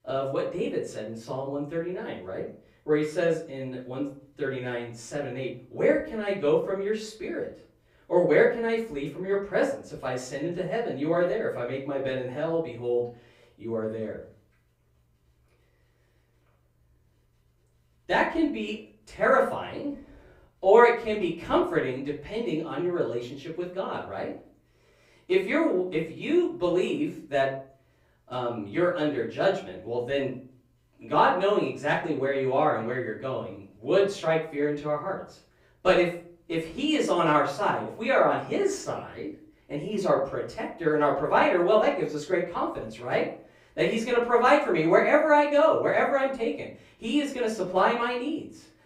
of what David said in Psalm 139, right? Where he says in 139, 7 and 8, Where can I go from your spirit? Or where can I flee from your presence? If I ascend into heaven, you are there. If I make my bed in hell, behold, you are there. That can be terrifying or it can be comforting depending on your relationship with God, right? If, you're, if you believe that um, you're under judgment, well, then God knowing exactly where you are and where you're going would strike fear into our hearts. But if, if He is on our side, if we are on His side, and He's our protector and our provider, well, that gives us great confidence, right? That He's going to provide for me wherever I go, wherever I'm taken. He is going to supply my needs.